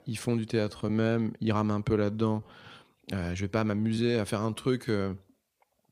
ils font du théâtre même, ils rament un peu là-dedans. Euh, je vais pas m'amuser à faire un truc, euh,